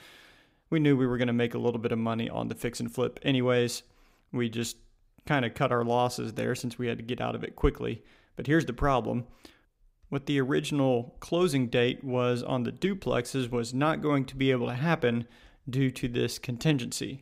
we knew we were going to make a little bit of money on the fix and flip anyways we just Kind of cut our losses there since we had to get out of it quickly. But here's the problem what the original closing date was on the duplexes was not going to be able to happen due to this contingency.